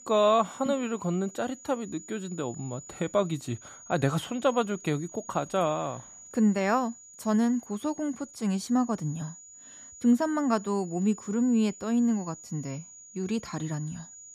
하늘 위를 걷는 짜릿함이 느껴진대 엄마 대박이지. 아 내가 손잡아줄게 여기 꼭 가자. 근데요, 저는 고소공포증이 심하거든요. 등산만 가도 몸이 구름 위에 떠 있는 것 같은데 유리 다리라니요.